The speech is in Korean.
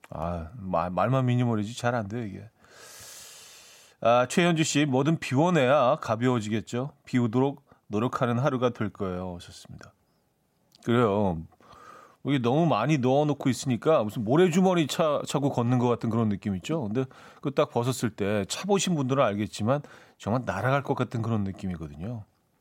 아, 마, 말만 미니멀리지. 잘안 돼요. 이게. 아 최현주 씨, 뭐든 비워내야 가벼워지겠죠? 비우도록 노력하는 하루가 될 거예요. 좋습니다. 그래요. 너무 많이 넣어 놓고 있으니까, 무슨 모래주머니 차, 차고 걷는 것 같은 그런 느낌 있죠? 근데 그딱 벗었을 때, 차 보신 분들은 알겠지만, 정말 날아갈 것 같은 그런 느낌이거든요.